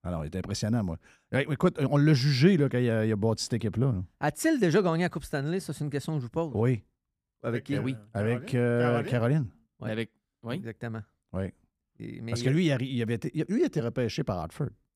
Alors, il est impressionnant, moi. Ouais, écoute, on l'a jugé là, quand il a, a bâti cette équipe-là. Là. A-t-il déjà gagné la Coupe Stanley? Ça, c'est une question que je vous pose. Oui. Avec qui? Avec, euh, oui. avec euh, Caroline? Caroline. Oui. Avec, oui. Oui. Exactement. Oui. Parce que il... Lui, il avait été, lui, il a été repêché par Hartford.